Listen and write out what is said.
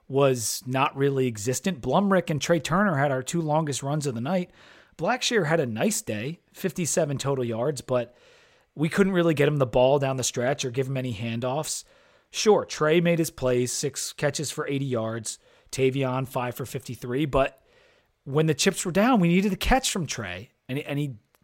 was not really existent. Blumrick and Trey Turner had our two longest runs of the night. Blackshear had a nice day, 57 total yards, but we couldn't really get him the ball down the stretch or give him any handoffs. Sure, Trey made his plays, six catches for 80 yards. Tavion, five for 53. But when the chips were down, we needed to catch from Trey, and he